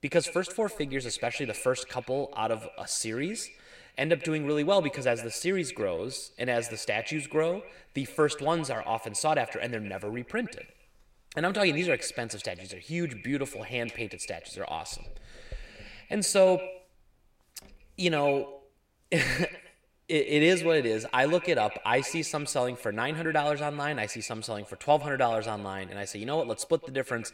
Because first four figures, especially the first couple out of a series, end up doing really well because as the series grows and as the statues grow, the first ones are often sought after and they're never reprinted. And I'm talking, these are expensive statues. They're huge, beautiful, hand painted statues. They're awesome. And so, you know. It is what it is. I look it up. I see some selling for nine hundred dollars online. I see some selling for twelve hundred dollars online, and I say, you know what? Let's split the difference.